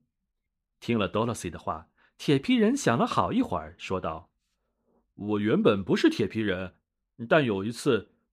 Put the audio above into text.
。听了 d o 西的话，铁皮人想了好一会儿，说道：“我原本不是铁皮人，但有一次……”